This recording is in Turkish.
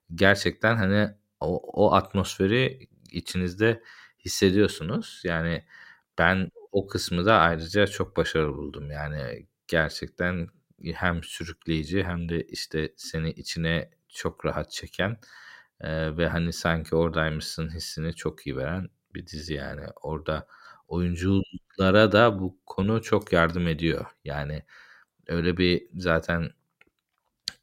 Gerçekten hani o, o atmosferi içinizde hissediyorsunuz. Yani ben o kısmı da ayrıca çok başarılı buldum. Yani gerçekten hem sürükleyici hem de işte seni içine çok rahat çeken ve hani sanki oradaymışsın hissini çok iyi veren bir dizi yani. Orada oyunculara da bu konu çok yardım ediyor. Yani öyle bir zaten